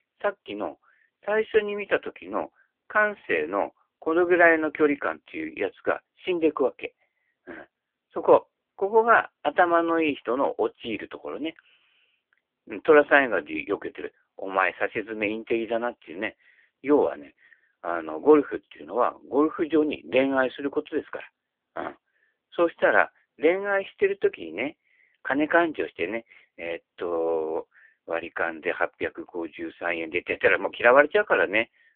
さっきの最初に見た時の感性のこのぐらいの距離感っていうやつが死んでいくわけ。うん。そこ、ここが頭のいい人の落ちるところね。ん、トラサーでよけてる。お前、差し詰めインテリだなっていうね。要はね、あの、ゴルフっていうのは、ゴルフ場に恋愛することですから。うん。そうしたら、恋愛してるときにね、金勘定してね、えー、っと、割り勘で853円でって言ったらもう嫌われちゃうからね